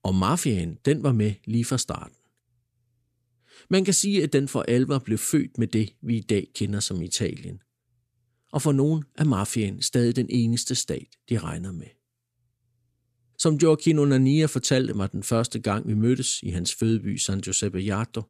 Og mafiaen, den var med lige fra starten. Man kan sige, at den for alvor blev født med det, vi i dag kender som Italien. Og for nogen er mafiaen stadig den eneste stat, de regner med. Som Gioacchino Nania fortalte mig den første gang, vi mødtes i hans fødeby San Giuseppe Iarto,